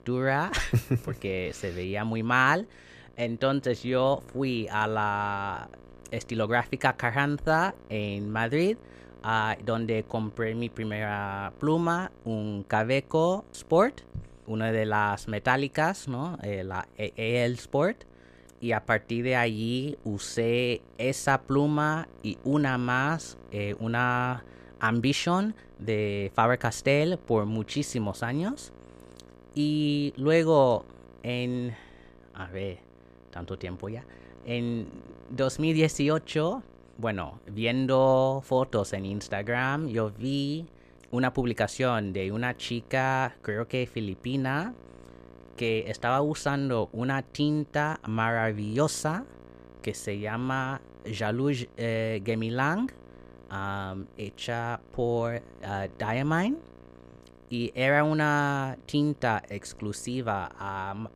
porque se veía muy mal. Entonces yo fui a la estilográfica Carranza en Madrid, uh, donde compré mi primera pluma, un Cabeco sport. Una de las metálicas, ¿no? Eh, la eh, EL Sport. Y a partir de allí usé esa pluma y una más, eh, una Ambition de Faber Castell por muchísimos años. Y luego, en... A ver, tanto tiempo ya. En 2018, bueno, viendo fotos en Instagram, yo vi... Una publicación de una chica, creo que filipina, que estaba usando una tinta maravillosa que se llama Jalouge eh, Gemilang. Um, hecha por uh, Diamine. Y era una tinta exclusiva a M-